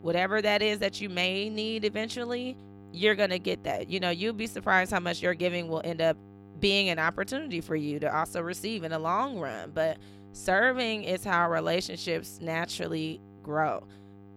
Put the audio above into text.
whatever that is that you may need eventually you're gonna get that you know you'll be surprised how much your giving will end up being an opportunity for you to also receive in the long run but serving is how relationships naturally grow